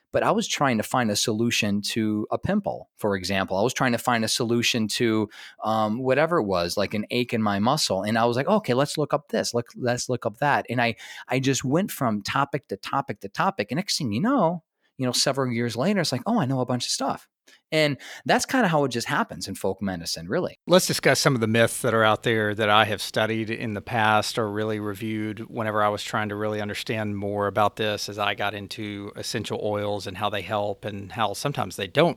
but I was trying to find a solution to a pimple, for example. I was trying to find a solution to um, whatever it was, like an ache in my muscle. And I was like, okay, let's look up this. Let's look up that. And I, I just went from topic to topic to topic. And next thing you know, you know, several years later, it's like, oh, I know a bunch of stuff and that's kind of how it just happens in folk medicine really let's discuss some of the myths that are out there that i have studied in the past or really reviewed whenever i was trying to really understand more about this as i got into essential oils and how they help and how sometimes they